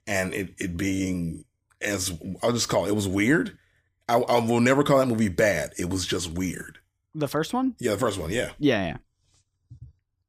and it, it being as i'll just call it it was weird I, I will never call that movie bad it was just weird the first one yeah the first one yeah yeah